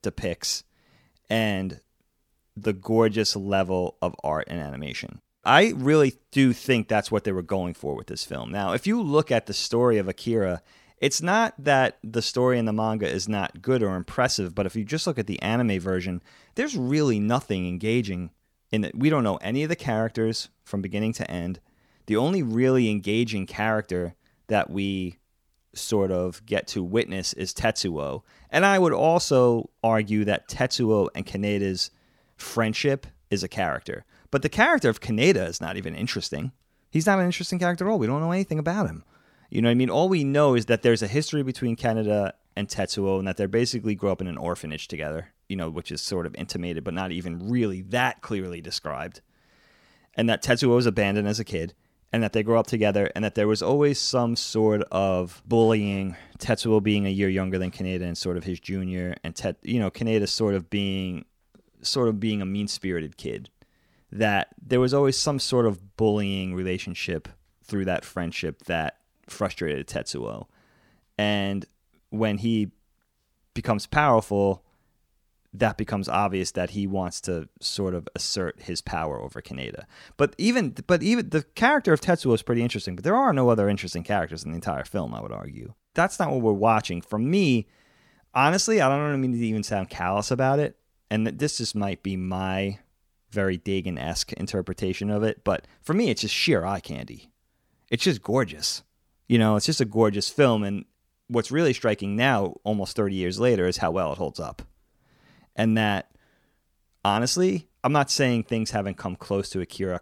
depicts, and the gorgeous level of art and animation. I really do think that's what they were going for with this film. Now, if you look at the story of Akira, it's not that the story in the manga is not good or impressive, but if you just look at the anime version, there's really nothing engaging in it. We don't know any of the characters from beginning to end. The only really engaging character that we sort of get to witness is Tetsuo. And I would also argue that Tetsuo and Kaneda's friendship is a character. But the character of Kaneda is not even interesting. He's not an interesting character at all. We don't know anything about him. You know, what I mean all we know is that there's a history between Canada and Tetsuo and that they basically grew up in an orphanage together, you know, which is sort of intimated but not even really that clearly described. And that Tetsuo was abandoned as a kid and that they grew up together and that there was always some sort of bullying, Tetsuo being a year younger than Canada and sort of his junior and Tet, you know, Canada sort of being sort of being a mean-spirited kid. That there was always some sort of bullying relationship through that friendship that frustrated at Tetsuo. And when he becomes powerful, that becomes obvious that he wants to sort of assert his power over Kaneda. But even but even the character of Tetsuo is pretty interesting, but there are no other interesting characters in the entire film, I would argue. That's not what we're watching. For me, honestly, I don't even mean to even sound callous about it. And this just might be my very Dagon esque interpretation of it, but for me it's just sheer eye candy. It's just gorgeous you know it's just a gorgeous film and what's really striking now almost 30 years later is how well it holds up and that honestly i'm not saying things haven't come close to akira